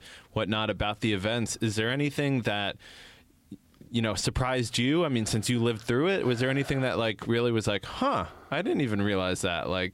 whatnot about the events, is there anything that you know surprised you? I mean, since you lived through it, was there anything that like really was like, "Huh, I didn't even realize that."